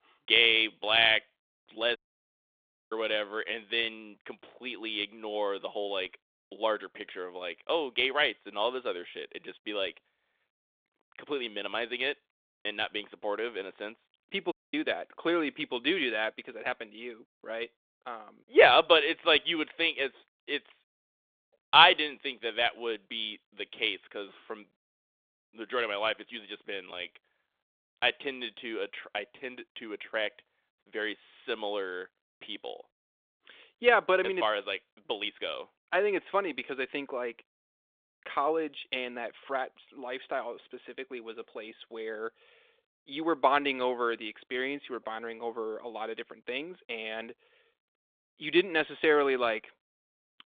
gay black lesbian transgender whatever and then completely ignore the whole like larger picture of like oh gay rights and all this other shit and just be like completely minimizing it and not being supportive in a sense people do that clearly people do do that because it happened to you right um yeah but it's like you would think it's it's I didn't think that that would be the case because from the majority of my life, it's usually just been like I tended to, attra- I tended to attract very similar people. Yeah, but I mean, as far it's, as like beliefs go, I think it's funny because I think like college and that frat lifestyle specifically was a place where you were bonding over the experience, you were bonding over a lot of different things, and you didn't necessarily like.